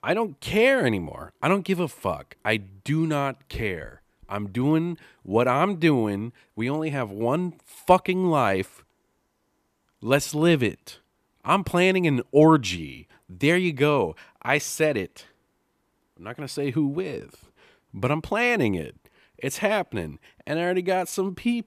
I don't care anymore. I don't give a fuck. I do not care. I'm doing what I'm doing. We only have one fucking life. Let's live it. I'm planning an orgy. There you go. I said it. I'm not going to say who with, but I'm planning it. It's happening. And I already got some